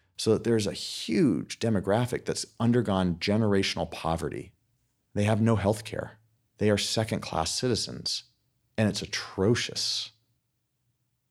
so that there's a huge demographic that's undergone generational poverty. they have no health care. they are second-class citizens. and it's atrocious.